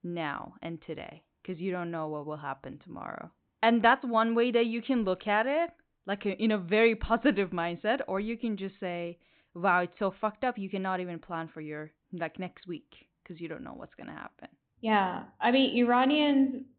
now and today cuz you don't know what will happen tomorrow. And that's one way that you can look at it, like a, in a very positive mindset or you can just say wow it's so fucked up you cannot even plan for your like next week cuz you don't know what's going to happen. Yeah, I mean Iranians